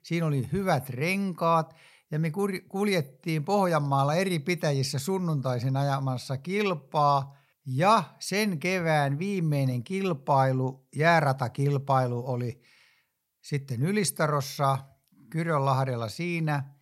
siinä oli hyvät renkaat ja me kuljettiin Pohjanmaalla eri pitäjissä sunnuntaisin ajamassa kilpaa ja sen kevään viimeinen kilpailu, jääratakilpailu oli sitten Ylistarossa, Kyrönlahdella siinä.